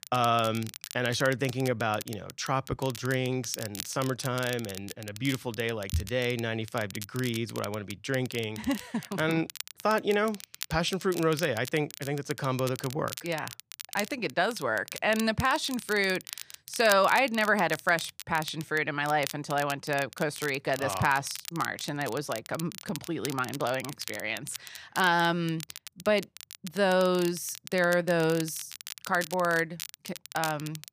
um, and I started thinking about you know tropical drinks and summertime and and a beautiful day like today, ninety five degrees. What I want to be drinking, and thought you know passion fruit and rosé. I think I think that's a combo that could work. Yeah, I think it does work, and the passion fruit. So I had never had a fresh passion fruit in my life until I went to Costa Rica this oh. past March, and it was like a completely mind blowing experience. Um, but those, there are those cardboard um,